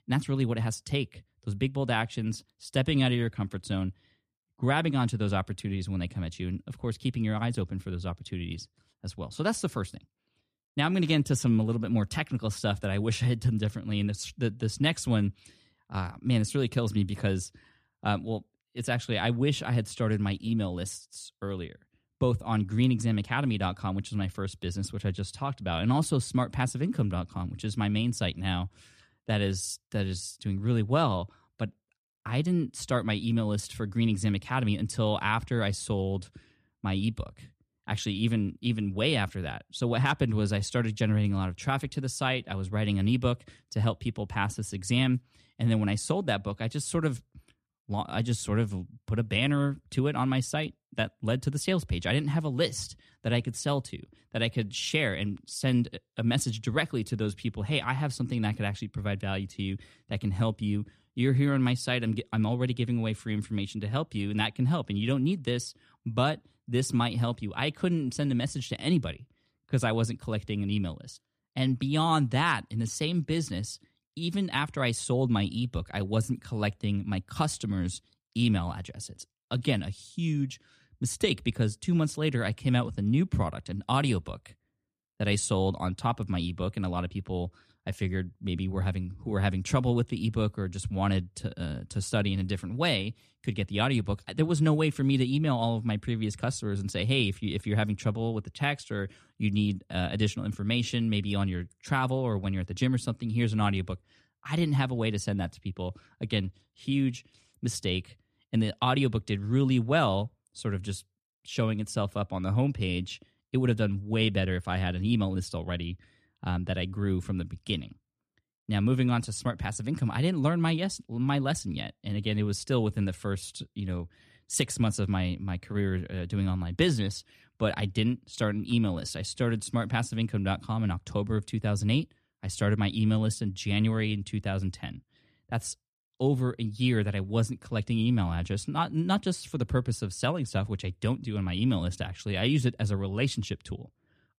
and that's really what it has to take those big bold actions stepping out of your comfort zone grabbing onto those opportunities when they come at you and of course keeping your eyes open for those opportunities as well so that's the first thing now I'm going to get into some a little bit more technical stuff that I wish I had done differently. And this, the, this next one, uh, man, this really kills me because, uh, well, it's actually I wish I had started my email lists earlier, both on GreenExamAcademy.com, which is my first business, which I just talked about, and also SmartPassiveIncome.com, which is my main site now, that is that is doing really well. But I didn't start my email list for Green Exam Academy until after I sold my ebook actually even even way after that. So what happened was I started generating a lot of traffic to the site. I was writing an ebook to help people pass this exam, and then when I sold that book, I just sort of I just sort of put a banner to it on my site that led to the sales page. I didn't have a list that I could sell to, that I could share and send a message directly to those people, "Hey, I have something that could actually provide value to you that can help you you're here on my site. I'm, ge- I'm already giving away free information to help you, and that can help. And you don't need this, but this might help you. I couldn't send a message to anybody because I wasn't collecting an email list. And beyond that, in the same business, even after I sold my ebook, I wasn't collecting my customers' email addresses. Again, a huge mistake because two months later, I came out with a new product, an audiobook that i sold on top of my ebook and a lot of people i figured maybe were having who were having trouble with the ebook or just wanted to, uh, to study in a different way could get the audiobook there was no way for me to email all of my previous customers and say hey if, you, if you're having trouble with the text or you need uh, additional information maybe on your travel or when you're at the gym or something here's an audiobook i didn't have a way to send that to people again huge mistake and the audiobook did really well sort of just showing itself up on the homepage it would have done way better if i had an email list already um, that i grew from the beginning now moving on to smart passive income i didn't learn my yes, my lesson yet and again it was still within the first you know six months of my, my career uh, doing online business but i didn't start an email list i started smartpassiveincome.com in october of 2008 i started my email list in january in 2010 that's over a year that I wasn't collecting email address, not not just for the purpose of selling stuff which I don't do on my email list actually I use it as a relationship tool